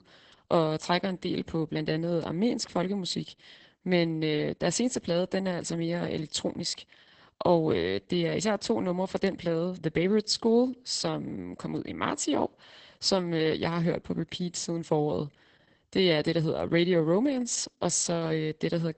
og trækker en del på blandt andet armensk folkemusik. Men øh, deres seneste plade den er altså mere elektronisk. Og øh, det er især to numre fra den plade, The Babriots School, som kom ud i marts i år, som øh, jeg har hørt på Repeat siden foråret. Det er det, der hedder Radio Romance, og så det, der hedder